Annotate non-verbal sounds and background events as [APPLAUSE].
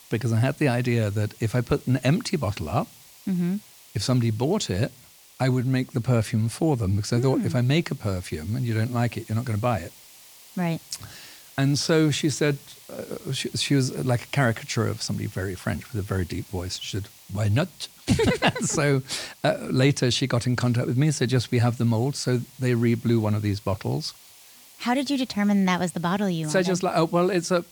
Because I had the idea that if I put an empty bottle up, mm-hmm. if somebody bought it, I would make the perfume for them. Because I mm. thought, if I make a perfume and you don't like it, you're not going to buy it. Right. And so she said, uh, she, she was like a caricature of somebody very French with a very deep voice. She said, Why not? [LAUGHS] [LAUGHS] so uh, later she got in contact with me and said, Yes, we have the mold. So they re blew one of these bottles. How did you determine that was the bottle you wanted? So I just like oh, well, it's a